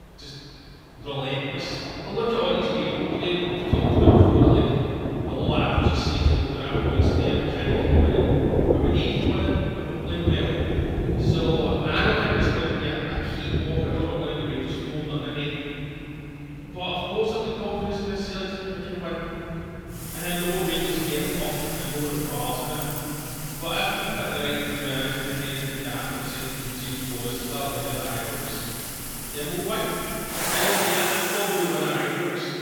just relentless. Look at all these games we've played and we've talked about it before. Like the low just says that we will drop points a day, or we kind of keep winning. But we they keep winning, and we're playing well. So I don't think it's going to be a, a cakewalk. walk. I don't think we're going to beat Rangers 4 nothing again. But of course, I've got confidence in this Celtic team that we can win, and I know Rangers get luck, and I know that VAR's in it. But if we pick the right team and Ange does not do anything daft like decide to give James Forrest a start later at Ibrooks, then we'll win. And okay, I, I thought we would win at Ibrooks.